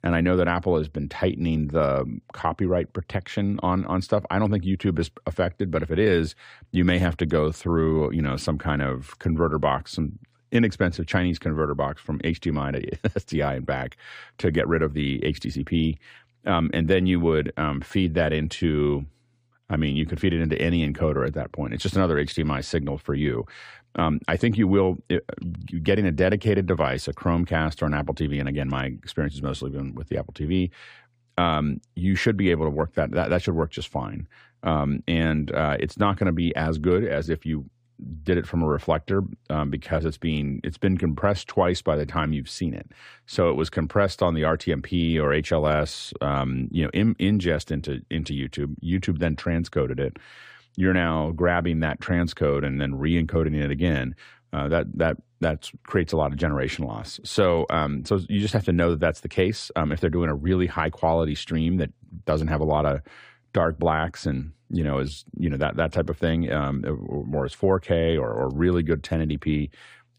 And I know that Apple has been tightening the copyright protection on, on stuff. I don't think YouTube is affected, but if it is, you may have to go through, you know, some kind of converter box and Inexpensive Chinese converter box from HDMI to SDI and back to get rid of the HTTP. Um, and then you would um, feed that into, I mean, you could feed it into any encoder at that point. It's just another HDMI signal for you. Um, I think you will, getting a dedicated device, a Chromecast or an Apple TV, and again, my experience has mostly been with the Apple TV, um, you should be able to work that. That, that should work just fine. Um, and uh, it's not going to be as good as if you did it from a reflector, um, because it's being, it's been compressed twice by the time you've seen it. So it was compressed on the RTMP or HLS, um, you know, ingest in into, into YouTube, YouTube then transcoded it. You're now grabbing that transcode and then re-encoding it again. Uh, that, that, that creates a lot of generation loss. So, um, so you just have to know that that's the case. Um, if they're doing a really high quality stream that doesn't have a lot of dark blacks and, you know is you know that that type of thing um or more as 4K or or really good 1080p